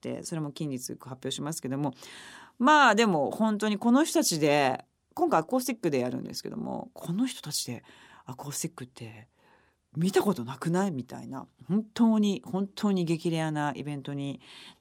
てそれも近日発表しますけどもまあでも本当にこの人たちで今回アコースティックでやるんですけどもこの人たちでアコースティックって見たことなくないみたいな本当に本当に激レアなイベントに